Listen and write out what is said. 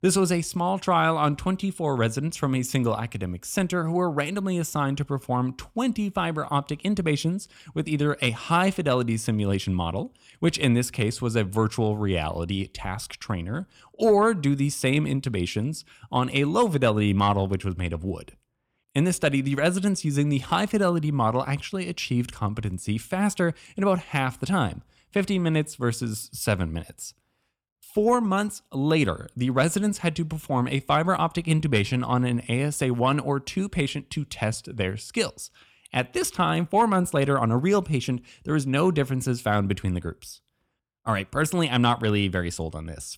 This was a small trial on 24 residents from a single academic center who were randomly assigned to perform 20 fiber optic intubations with either a high fidelity simulation model, which in this case was a virtual reality task trainer, or do the same intubations on a low fidelity model, which was made of wood. In this study, the residents using the high fidelity model actually achieved competency faster in about half the time, 15 minutes versus 7 minutes. Four months later, the residents had to perform a fiber optic intubation on an ASA 1 or 2 patient to test their skills. At this time, four months later on a real patient, there was no differences found between the groups. All right, personally, I'm not really very sold on this.